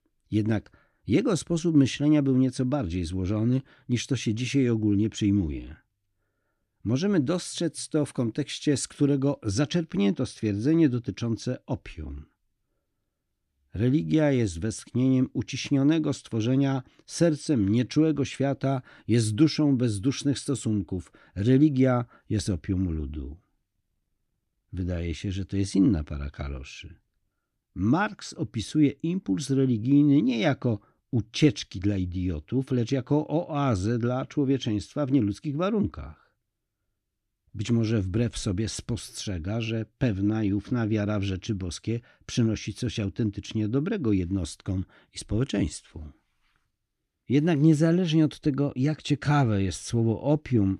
Jednak jego sposób myślenia był nieco bardziej złożony niż to się dzisiaj ogólnie przyjmuje. Możemy dostrzec to w kontekście, z którego zaczerpnięto stwierdzenie dotyczące opium. Religia jest westchnieniem uciśnionego stworzenia, sercem nieczułego świata, jest duszą bezdusznych stosunków. Religia jest opium ludu. Wydaje się, że to jest inna para kaloszy. Marx opisuje impuls religijny nie jako ucieczki dla idiotów, lecz jako oazę dla człowieczeństwa w nieludzkich warunkach. Być może wbrew sobie spostrzega, że pewna i ufna wiara w rzeczy boskie przynosi coś autentycznie dobrego jednostkom i społeczeństwu. Jednak niezależnie od tego, jak ciekawe jest słowo opium